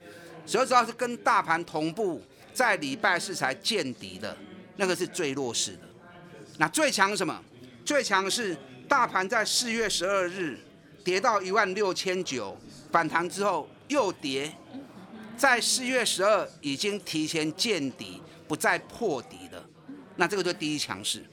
，所以只要是跟大盘同步，在礼拜四才见底的，那个是最弱势的。那最强什么？最强是大盘在四月十二日跌到一万六千九，反弹之后又跌，在四月十二已经提前见底，不再破底了。那这个就第一强势